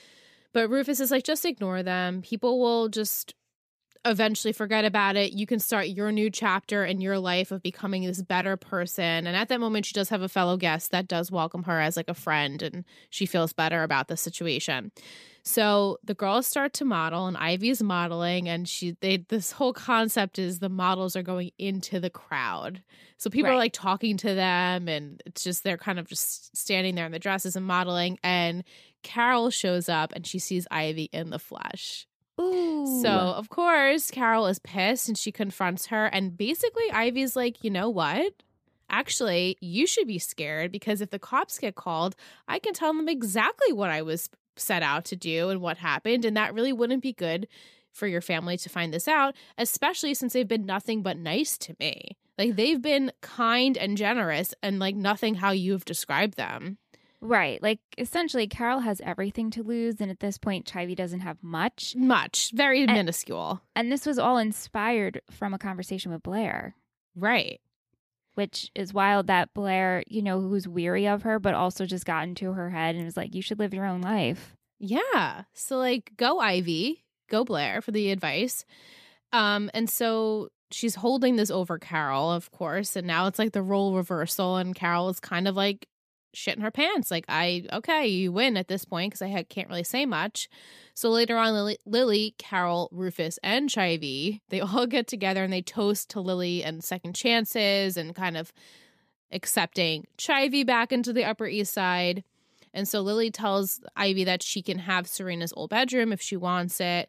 But Rufus is like, just ignore them. People will just eventually forget about it you can start your new chapter in your life of becoming this better person and at that moment she does have a fellow guest that does welcome her as like a friend and she feels better about the situation so the girls start to model and Ivy's modeling and she they this whole concept is the models are going into the crowd so people right. are like talking to them and it's just they're kind of just standing there in the dresses and modeling and Carol shows up and she sees Ivy in the flesh Ooh. So, of course, Carol is pissed and she confronts her. And basically, Ivy's like, you know what? Actually, you should be scared because if the cops get called, I can tell them exactly what I was set out to do and what happened. And that really wouldn't be good for your family to find this out, especially since they've been nothing but nice to me. Like, they've been kind and generous and, like, nothing how you've described them right like essentially carol has everything to lose and at this point chivy doesn't have much much very and, minuscule and this was all inspired from a conversation with blair right which is wild that blair you know who's weary of her but also just got into her head and was like you should live your own life yeah so like go ivy go blair for the advice um and so she's holding this over carol of course and now it's like the role reversal and carol is kind of like Shit in her pants like i okay you win at this point because i can't really say much so later on lily, lily carol rufus and chivy they all get together and they toast to lily and second chances and kind of accepting chivy back into the upper east side and so Lily tells Ivy that she can have Serena's old bedroom if she wants it.